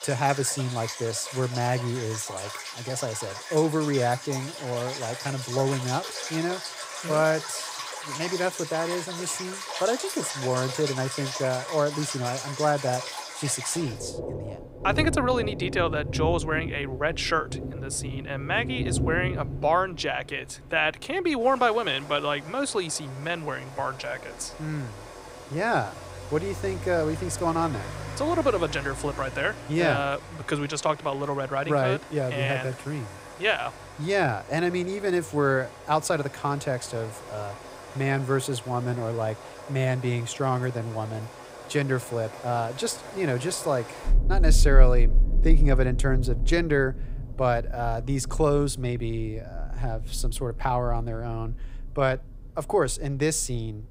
to have a scene like this where Maggie is like I guess I said overreacting or like kind of blowing up. You know, mm-hmm. but. Maybe that's what that is in this scene, but I think it's warranted, and I think, uh, or at least you know, I, I'm glad that she succeeds in the end. I think it's a really neat detail that Joel is wearing a red shirt in the scene, and Maggie is wearing a barn jacket that can be worn by women, but like mostly you see men wearing barn jackets. Mm. Yeah. What do you think? Uh, what do you think's going on there? It's a little bit of a gender flip right there. Yeah, uh, because we just talked about Little Red Riding Hood. Right. Yeah, we and had that dream. Yeah. Yeah, and I mean, even if we're outside of the context of. uh, Man versus woman, or like man being stronger than woman, gender flip. Uh, just, you know, just like not necessarily thinking of it in terms of gender, but uh, these clothes maybe uh, have some sort of power on their own. But of course, in this scene,